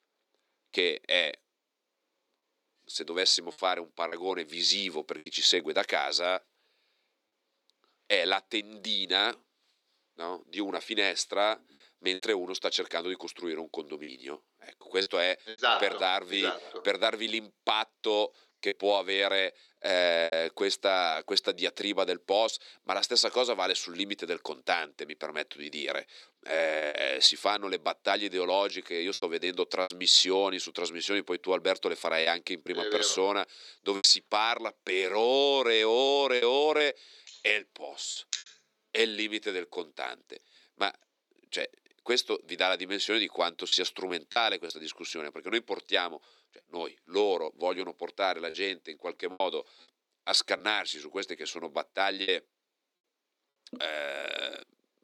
che è, se dovessimo fare un paragone visivo per chi ci segue da casa, è la tendina no, di una finestra. Mentre uno sta cercando di costruire un condominio. Ecco, questo è esatto, per, darvi, esatto. per darvi l'impatto che può avere eh, questa, questa diatriba del POS. Ma la stessa cosa vale sul limite del contante, mi permetto di dire. Eh, si fanno le battaglie ideologiche. Io sto vedendo trasmissioni su trasmissioni, poi tu Alberto le farai anche in prima è persona, vero. dove si parla per ore e ore e ore. È il POS. È il limite del contante. Ma cioè. Questo vi dà la dimensione di quanto sia strumentale questa discussione, perché noi portiamo, cioè noi loro vogliono portare la gente in qualche modo a scannarsi su queste che sono battaglie. Eh,